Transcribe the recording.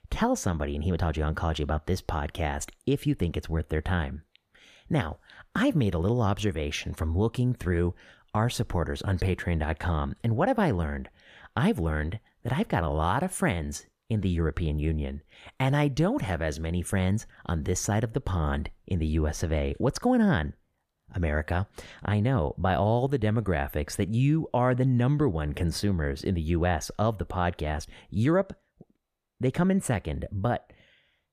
tell somebody in hematology oncology about this podcast if you think it's worth their time. Now, I've made a little observation from looking through our supporters on patreon.com. And what have I learned? I've learned that I've got a lot of friends in the European Union, and I don't have as many friends on this side of the pond in the US of A. What's going on, America? I know by all the demographics that you are the number one consumers in the US of the podcast. Europe, they come in second, but